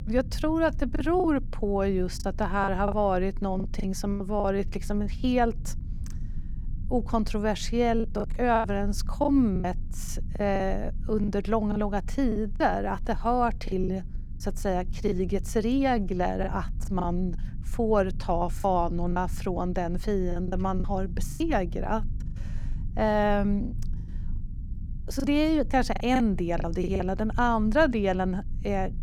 jag tror att det beror på just att det här har varit någonting som har varit liksom en helt okontroversiellt och överenskommet eh, under långa, långa tider. Att det hör till så att säga, krigets regler att man får ta fanorna från den fiende man har besegrat. Eh, så Det är ju kanske en del av det hela. Den andra delen är